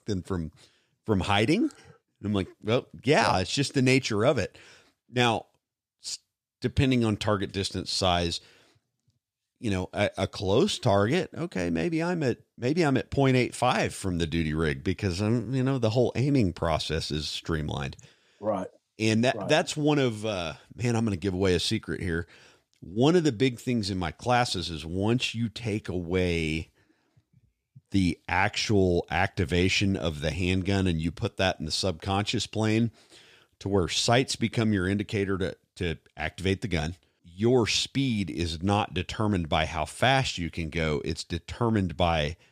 than from from hiding and I'm like, well, yeah, it's just the nature of it. Now, depending on target distance size, you know, a, a close target, okay, maybe I'm at maybe I'm at 0.85 from the duty rig because I'm, you know, the whole aiming process is streamlined. Right. And that right. that's one of uh man, I'm going to give away a secret here. One of the big things in my classes is once you take away the actual activation of the handgun, and you put that in the subconscious plane, to where sights become your indicator to to activate the gun. Your speed is not determined by how fast you can go; it's determined by